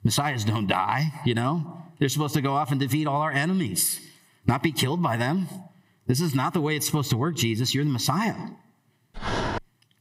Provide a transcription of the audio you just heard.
Messiahs don't die, you know? They're supposed to go off and defeat all our enemies, not be killed by them. This is not the way it's supposed to work, Jesus. You're the Messiah.